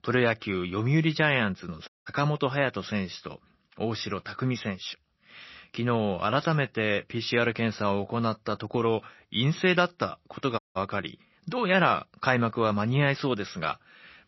プロ野球読売ジャイアンツの坂本勇人選手と大城匠選手昨日改めて PCR 検査を行ったところ陰性だったことが分かりどうやら開幕は間に合いそうですが